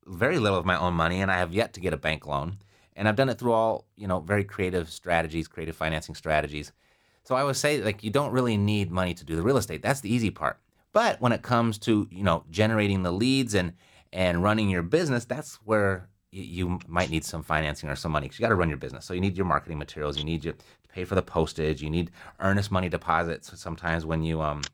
very little of my own money and i have yet to get a bank loan. and i've done it through all, you know, very creative strategies, creative financing strategies. so i would say like you don't really need money to do the real estate. that's the easy part. but when it comes to, you know, generating the leads and, and running your business, that's where, you, you might need some financing or some money because you got to run your business. So you need your marketing materials. You need your, to pay for the postage. You need earnest money deposits. Sometimes when you um